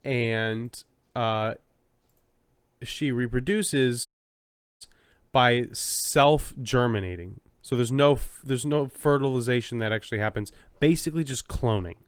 and uh, she reproduces by self-germinating so there's no f- there's no fertilization that actually happens basically just cloning